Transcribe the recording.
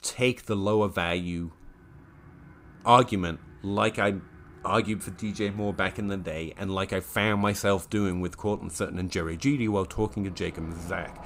take the lower value. Argument like I argued for DJ Moore back in the day, and like I found myself doing with Courtland Sutton and Jerry Judy while talking to Jacob Zach.